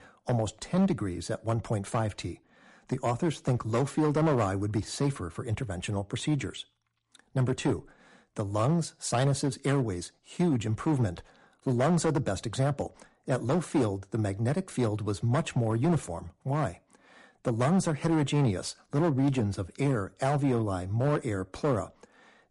almost 10 degrees at 1.5 T. The authors think low field MRI would be safer for interventional procedures. Number two, the lungs, sinuses, airways, huge improvement. The lungs are the best example. At low field, the magnetic field was much more uniform. Why? The lungs are heterogeneous little regions of air, alveoli, more air, pleura.